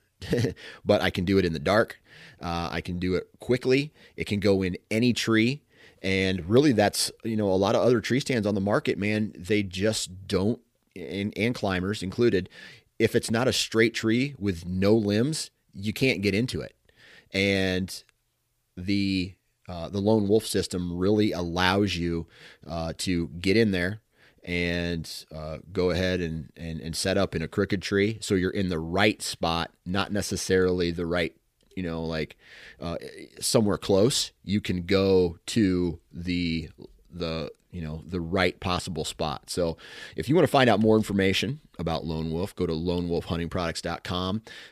but I can do it in the dark uh, I can do it quickly it can go in any tree and really that's you know a lot of other tree stands on the market man they just don't and, and climbers included if it's not a straight tree with no limbs, you can't get into it and the uh, the lone wolf system really allows you uh, to get in there and uh, go ahead and, and and set up in a crooked tree so you're in the right spot not necessarily the right you know like uh, somewhere close you can go to the the you know, the right possible spot. So, if you want to find out more information about Lone Wolf, go to lonewolfhuntingproducts.com